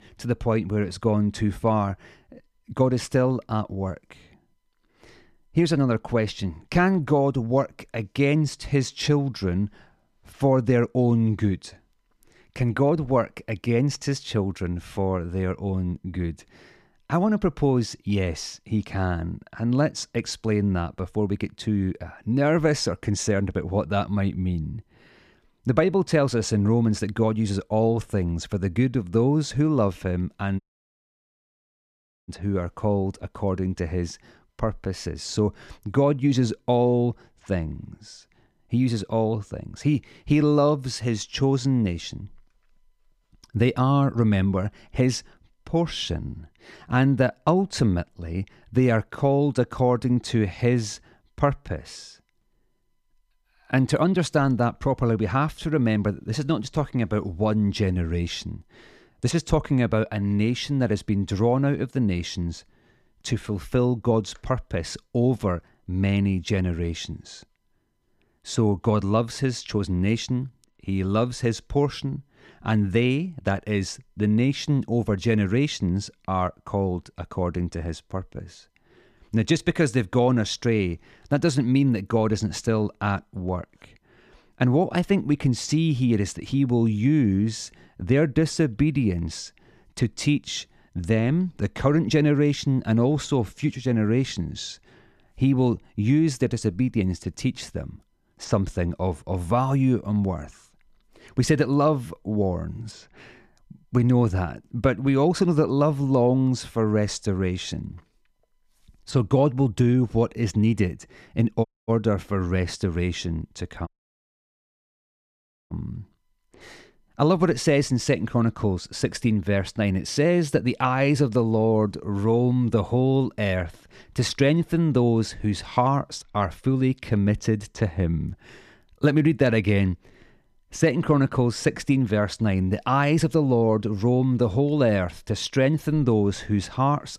to the point where it's gone too far, God is still at work. Here's another question Can God work against his children for their own good? Can God work against his children for their own good? I want to propose yes he can and let's explain that before we get too uh, nervous or concerned about what that might mean. The Bible tells us in Romans that God uses all things for the good of those who love him and who are called according to his purposes. So God uses all things. He uses all things. He he loves his chosen nation. They are remember his Portion, and that ultimately they are called according to his purpose. And to understand that properly, we have to remember that this is not just talking about one generation. This is talking about a nation that has been drawn out of the nations to fulfill God's purpose over many generations. So God loves his chosen nation, he loves his portion. And they, that is, the nation over generations, are called according to his purpose. Now, just because they've gone astray, that doesn't mean that God isn't still at work. And what I think we can see here is that he will use their disobedience to teach them, the current generation, and also future generations, he will use their disobedience to teach them something of, of value and worth. We said that love warns. We know that, but we also know that love longs for restoration. So God will do what is needed in order for restoration to come. I love what it says in Second Chronicles 16 verse nine. It says that the eyes of the Lord roam the whole earth to strengthen those whose hearts are fully committed to Him. Let me read that again. 2 Chronicles 16, verse 9, the eyes of the Lord roam the whole earth to strengthen those whose hearts